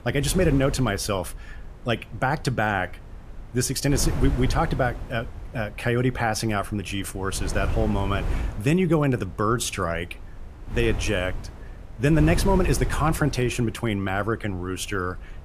like, I just made a note to myself, like, back to back, this extended. We, we talked about uh, uh, Coyote passing out from the G Forces, that whole moment. Then you go into the bird strike, they eject. Then the next moment is the confrontation between Maverick and Rooster,